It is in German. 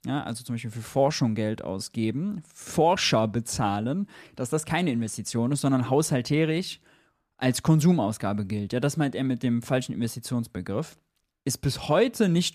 ja, also zum Beispiel für Forschung Geld ausgeben, Forscher bezahlen, dass das keine Investition ist, sondern haushalterisch als Konsumausgabe gilt. Ja, das meint er mit dem falschen Investitionsbegriff, ist bis heute nicht